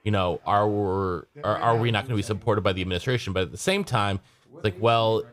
you know are we are, are we not going to be supported by the administration but at the same time it's like well